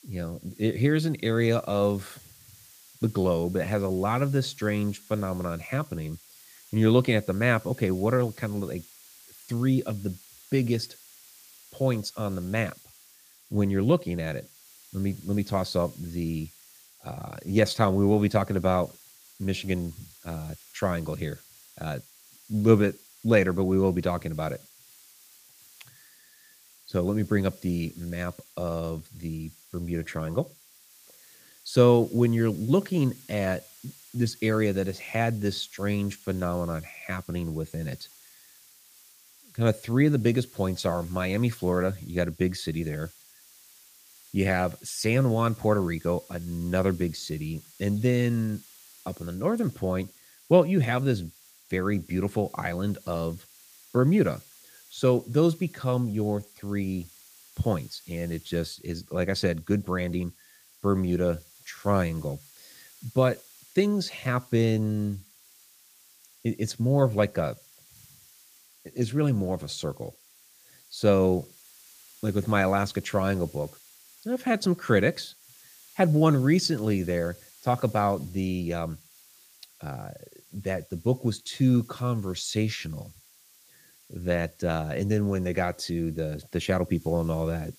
you know it, here's an area of the globe that has a lot of this strange phenomenon happening and you're looking at the map okay what are kind of like three of the biggest points on the map when you're looking at it let me let me toss up the uh yes tom we will be talking about michigan uh triangle here a uh, little bit later but we will be talking about it so let me bring up the map of the bermuda triangle so when you're looking at this area that has had this strange phenomenon happening within it. Kind of three of the biggest points are Miami, Florida. You got a big city there. You have San Juan, Puerto Rico, another big city. And then up in the northern point, well, you have this very beautiful island of Bermuda. So those become your three points. And it just is, like I said, good branding, Bermuda Triangle. But Things happen, it's more of like a, it's really more of a circle. So, like with my Alaska Triangle book, I've had some critics, had one recently there talk about the, um, uh, that the book was too conversational. That uh, and then when they got to the the shadow People and all that,